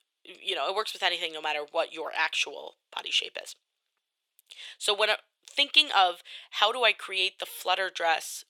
you know it works with anything no matter what your actual body shape is so when a thinking of how do i create the flutter dress